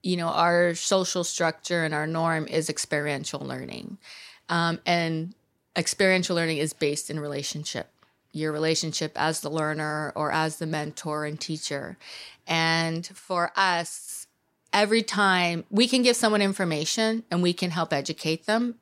you know, our social structure and our norm is experiential learning. Um, and experiential learning is based in relationships. Your relationship as the learner or as the mentor and teacher. And for us, every time we can give someone information and we can help educate them,